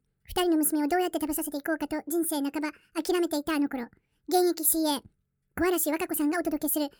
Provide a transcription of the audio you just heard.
。二人の娘をどうやって食べさせていこうかと人生半ば諦めていたあの頃。現役 CA。小嵐和歌子さんがお届けする